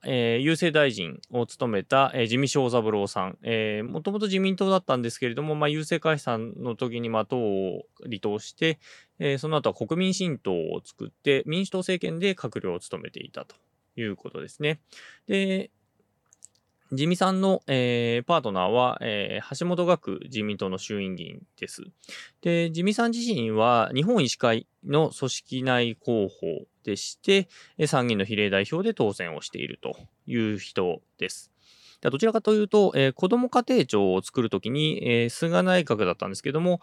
、えー、郵政大臣を務めた、えぇ、ー、自民三郎さん、えぇ、ー、もともと自民党だったんですけれども、まぁ、あ、優勢会の時に、まあ、党を離党して、えー、その後は国民新党を作って、民主党政権で閣僚を務めていたということですね。で、自民さんの、えー、パートナーは、えー、橋本学自民党の衆院議員です。で、自民さん自身は、日本医師会、の組織内でででししてて参議院の比例代表で当選をいいるという人ですだどちらかというと、えー、子供家庭庁を作るときに、えー、菅内閣だったんですけども